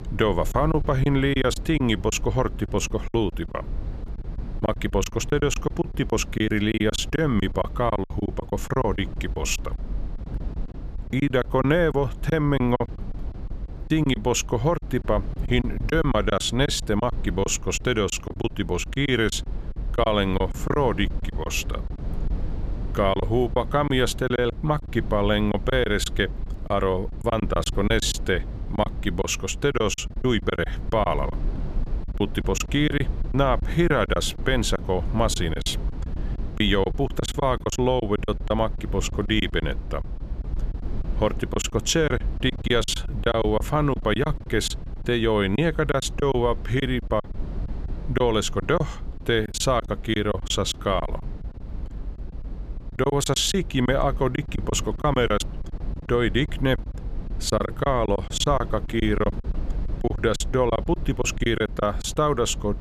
Dova fanupahin liias tingiposko horttiposko luutipa makkiposkostedosko puttiposkiiri liias dömmipa kaalohuupako frodikkiposta. Idako nevo temmengo tingiposko hortipa hin dömmadas neste makkiposkostedosko puttiposkiires kaalengo frodikkiposta. Kaalohuupa kamiastelel makkipa lengo pereske aro vantasko neste makkiposkostedos tuibere paalalla Puttiposkiiri Naap hiradas pensako masines. Pio puhtas vaakos louve dotta makkiposko diipenetta. Hortiposko tser dikias daua fanupa jakkes te joi niekadas doua piripa. Dolesko doh te saakakiro saskaalo. Douvasas sikime ako dikiposko kameras doi dikne sarkaalo saakakiro puhdas dola buttiposkiireta staudasko